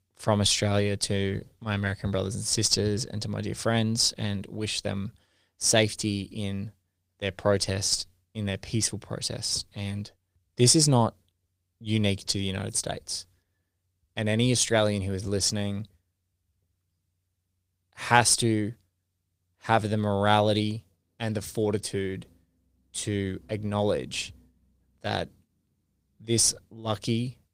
from Australia to my American brothers and sisters and to my dear friends and wish them safety in. Their protest in their peaceful protests. And this is not unique to the United States. And any Australian who is listening has to have the morality and the fortitude to acknowledge that this lucky